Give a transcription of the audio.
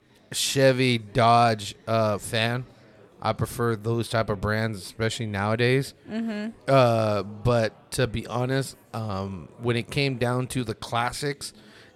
chevy dodge uh, fan I prefer those type of brands, especially nowadays. Mm-hmm. Uh, but to be honest, um, when it came down to the classics,